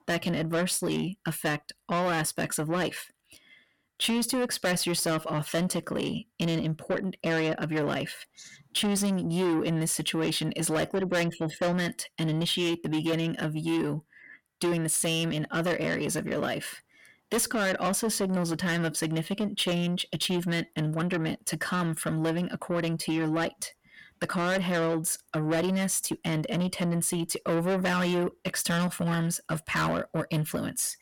that can adversely affect all aspects of life. Choose to express yourself authentically in an important area of your life. Choosing you in this situation is likely to bring fulfillment and initiate the beginning of you doing the same in other areas of your life. This card also signals a time of significant change, achievement, and wonderment to come from living according to your light. The card heralds a readiness to end any tendency to overvalue external forms of power or influence.